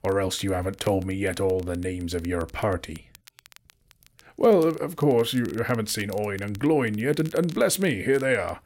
or else you haven't told me yet all the names of your party. Well, of course, you haven't seen Oin and Gloin yet, and bless me, here they are.